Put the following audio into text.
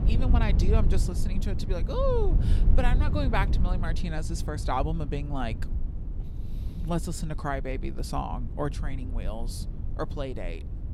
even when I do, I'm just listening to it to be like, oh. But I'm not going back to Millie Martinez's first album of being like, let's listen to "Cry Baby" the song, or "Training Wheels," or "Playdate."